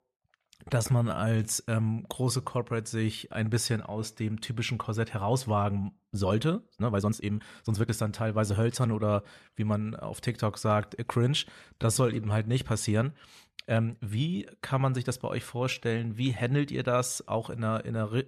dass man als ähm, große Corporate sich ein bisschen aus dem typischen Korsett herauswagen sollte, ne? weil sonst eben, sonst wirkt es dann teilweise hölzern oder wie man auf TikTok sagt, äh, cringe. Das soll eben halt nicht passieren. Ähm, wie kann man sich das bei euch vorstellen? Wie handelt ihr das auch in der, in der,